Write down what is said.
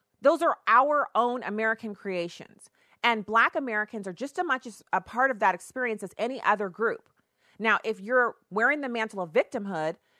Those are our own American creations. And Black Americans are just as much a part of that experience as any other group. Now, if you're wearing the mantle of victimhood,